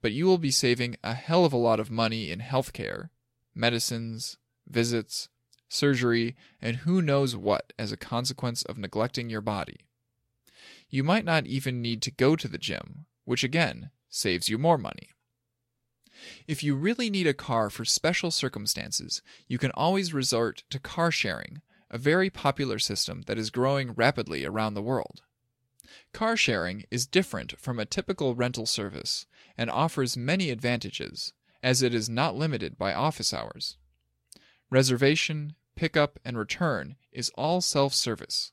but you will be saving a hell of a lot of money in healthcare, medicines, visits, Surgery, and who knows what as a consequence of neglecting your body. You might not even need to go to the gym, which again saves you more money. If you really need a car for special circumstances, you can always resort to car sharing, a very popular system that is growing rapidly around the world. Car sharing is different from a typical rental service and offers many advantages as it is not limited by office hours. Reservation, pickup and return is all self service.